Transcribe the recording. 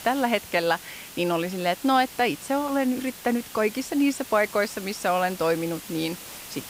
tällä hetkellä, niin oli silleen, että, no, että itse olen yrittänyt kaikissa niissä paikoissa, missä olen toiminut, niin